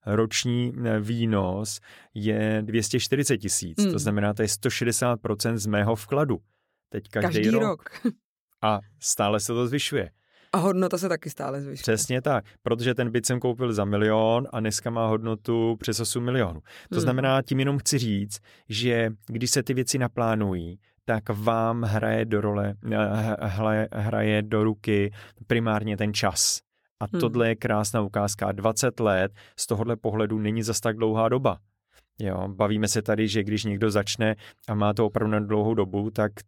roční výnos je 240 tisíc. Hmm. To znamená, to je 160 z mého vkladu. Teď každý, každý rok. rok. A stále se to zvyšuje. A hodnota se taky stále zvyšuje. Přesně tak, protože ten byt jsem koupil za milion a dneska má hodnotu přes 8 milionů. To hmm. znamená, tím jenom chci říct, že když se ty věci naplánují, tak vám hraje do, role, h- hraje do ruky primárně ten čas. A hmm. tohle je krásná ukázka. 20 let z tohohle pohledu není zas tak dlouhá doba. Jo, bavíme se tady, že když někdo začne a má to opravdu na dlouhou dobu, tak